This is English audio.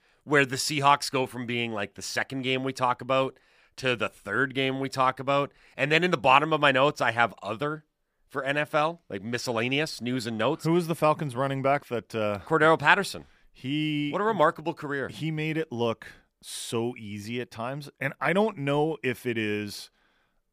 where the Seahawks go from being like the second game we talk about to the third game we talk about. And then in the bottom of my notes, I have other for nfl like miscellaneous news and notes who is the falcons running back that uh, cordero patterson he what a remarkable career he made it look so easy at times and i don't know if it is